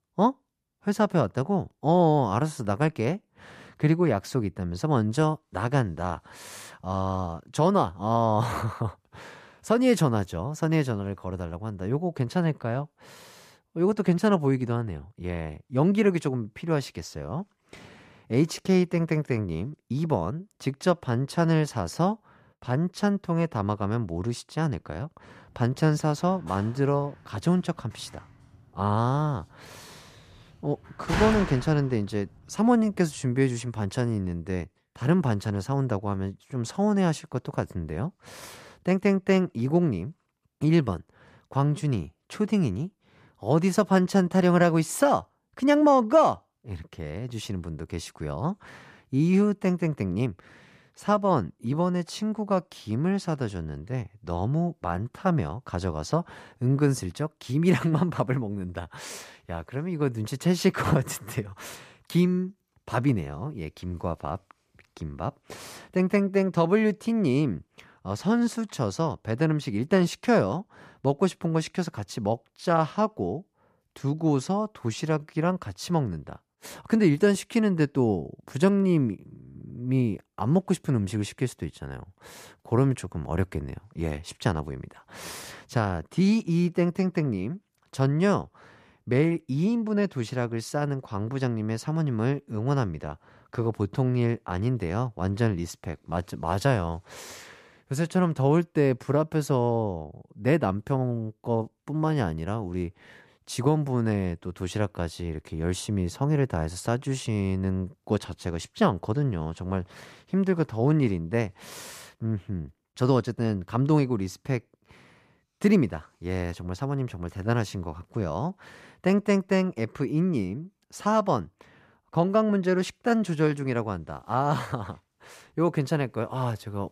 어? 회사 앞에 왔다고. 어, 알았어, 나갈게. 그리고 약속이 있다면서 먼저 나간다. 아, 어, 전화. 어. 선희의 전화죠. 선희의 전화를 걸어달라고 한다. 요거 괜찮을까요? 요것도 괜찮아 보이기도 하네요. 예, 연기력이 조금 필요하시겠어요. HK 땡땡님 2번 직접 반찬을 사서. 반찬통에 담아가면 모르시지 않을까요? 반찬 사서 만들어 가져온 척합시다. 아 어, 그거는 괜찮은데 이제 사모님께서 준비해 주신 반찬이 있는데 다른 반찬을 사온다고 하면 좀 서운해하실 것도 같은데요. 땡땡땡 이공님 1번 광준이 초딩이니 어디서 반찬 타령을 하고 있어? 그냥 먹어! 이렇게 해주시는 분도 계시고요. 이유 땡땡땡님 4번, 이번에 친구가 김을 사다 줬는데 너무 많다며 가져가서 은근슬쩍 김이랑만 밥을 먹는다. 야, 그러면 이거 눈치채실 것 같은데요. 김, 밥이네요. 예, 김과 밥, 김밥. 땡땡땡, WT님, 어, 선수 쳐서 배달 음식 일단 시켜요. 먹고 싶은 거 시켜서 같이 먹자 하고 두고서 도시락이랑 같이 먹는다. 근데 일단 시키는데 또 부장님이 안 먹고 싶은 음식을 시킬 수도 있잖아요. 고러면 조금 어렵겠네요. 예, 쉽지 않아 보입니다. 자, de땡땡땡님, 전요 매일 2인분의 도시락을 싸는 광 부장님의 사모님을 응원합니다. 그거 보통일 아닌데요. 완전 리스펙. 맞 맞아요. 요새처럼 더울 때불 앞에서 내 남편 것뿐만이 아니라 우리. 직원분의 또 도시락까지 이렇게 열심히 성의를 다해서 싸주시는 것 자체가 쉽지 않거든요. 정말 힘들고 더운 일인데 음흠 저도 어쨌든 감동이고 리스펙 드립니다. 예 정말 사모님 정말 대단하신 것 같고요. 땡땡땡 F2님 4번 건강 문제로 식단 조절 중이라고 한다. 아 요거 괜찮을까요? 아, 제가